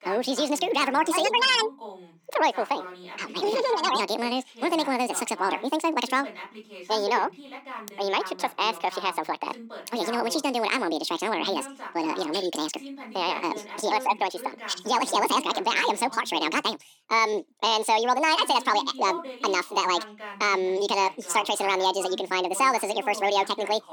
Oh, she's using a screwdriver, Mark. You see, number nine. It's a really cool thing. Oh man, we gotta, I know, right? we gotta get one of those. What if they make one of those that sucks up water? You think so? Like a straw? Yeah, you know. you might should just ask her if she has something like that. Oh yeah, you know what? When she's done doing what, her, I want to be a distraction. I don't want her to hate us. But uh, you know, maybe you can ask her yeah yeah, uh, yeah. let's go and she's done yeah yeah let's ask her i can i am so parched right now god damn um and so you rolled a nine i'd say that's probably uh, enough that like um you kind of start tracing around the edges that you can find of the cell this isn't your first rodeo technically